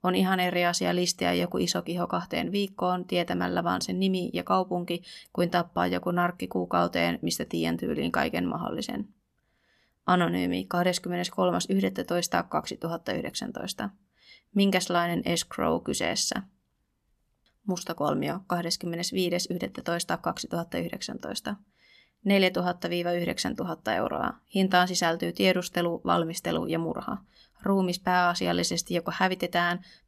On ihan eri asia listiä joku iso kiho kahteen viikkoon tietämällä vaan sen nimi ja kaupunki kuin tappaa joku narkki kuukauteen, mistä tien tyyliin kaiken mahdollisen. Anonyymi 23.11.2019. Minkäslainen escrow kyseessä? Musta Mustakolmio 25.11.2019. 4000–9000 euroa. Hintaan sisältyy tiedustelu, valmistelu ja murha. Ruumis pääasiallisesti joko hävitetään